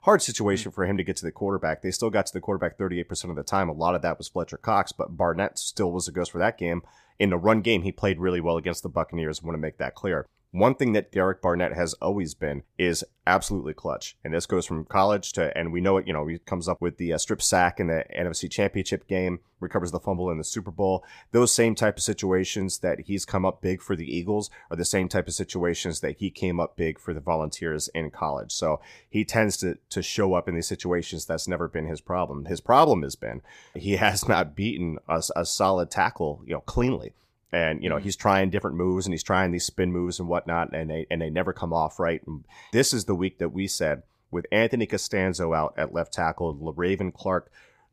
hard situation mm-hmm. for him to get to the quarterback. They still got to the quarterback thirty-eight percent of the time. A lot of that was Fletcher Cox, but Barnett still was a ghost for that game. In the run game, he played really well against the Buccaneers. I want to make that clear. One thing that Derek Barnett has always been is absolutely clutch. And this goes from college to, and we know it, you know, he comes up with the strip sack in the NFC championship game, recovers the fumble in the Super Bowl. Those same type of situations that he's come up big for the Eagles are the same type of situations that he came up big for the Volunteers in college. So he tends to, to show up in these situations. That's never been his problem. His problem has been he has not beaten a, a solid tackle, you know, cleanly. And, you know, mm-hmm. he's trying different moves and he's trying these spin moves and whatnot, and they and they never come off right. And this is the week that we said, with Anthony Costanzo out at left tackle, Raven Clark,